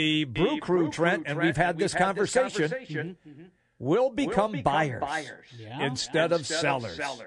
brew crew, Trent, and we've had this conversation, mm-hmm. will become buyers yeah. instead of sellers.